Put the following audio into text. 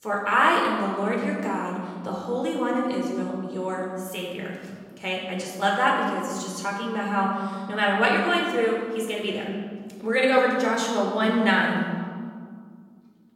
For I am the Lord your God, the Holy One of Israel, your Savior. Okay, I just love that because it's just talking about how no matter what you're going through, He's going to be there. We're going to go over to Joshua 1 9.